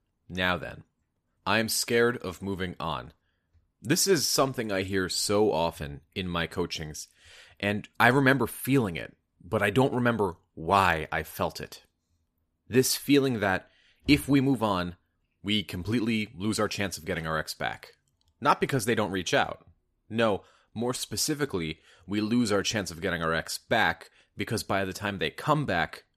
Now then, I am scared of moving on. This is something I hear so often in my coachings, and I remember feeling it, but I don't remember why I felt it. This feeling that if we move on, we completely lose our chance of getting our ex back. Not because they don't reach out. No, more specifically, we lose our chance of getting our ex back because by the time they come back,